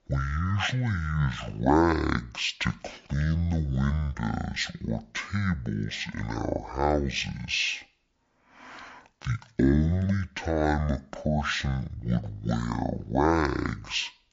We usually use rags to clean the windows or tables in our houses. The only time a person would wear rags